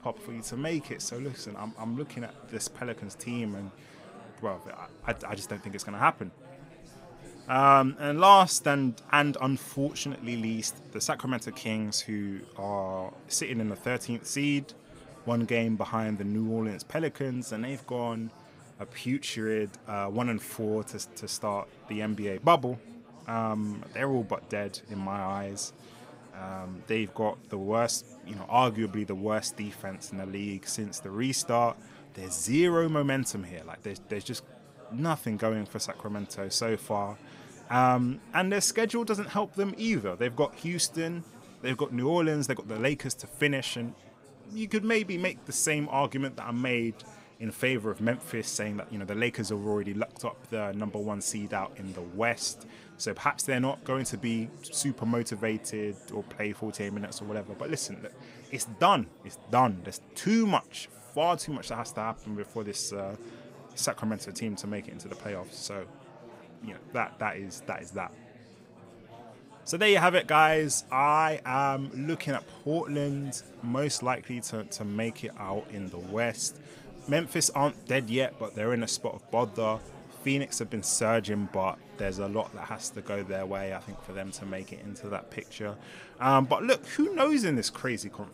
up for you to make it. So listen, I'm I'm looking at this Pelicans team and bro, I, I just don't think it's going to happen. Um, and last and and unfortunately least, the Sacramento Kings who are sitting in the thirteenth seed, one game behind the New Orleans Pelicans, and they've gone. A putrid uh one and four to, to start the nba bubble um they're all but dead in my eyes um they've got the worst you know arguably the worst defense in the league since the restart there's zero momentum here like there's there's just nothing going for sacramento so far um and their schedule doesn't help them either they've got houston they've got new orleans they've got the lakers to finish and you could maybe make the same argument that I made in favor of Memphis, saying that you know the Lakers have already locked up the number one seed out in the West, so perhaps they're not going to be super motivated or play 48 minutes or whatever. But listen, look, it's done. It's done. There's too much, far too much that has to happen before this uh, Sacramento team to make it into the playoffs. So you know that that is that is that. So, there you have it, guys. I am looking at Portland most likely to, to make it out in the West. Memphis aren't dead yet, but they're in a spot of bother. Phoenix have been surging, but there's a lot that has to go their way, I think, for them to make it into that picture. Um, but look, who knows in this crazy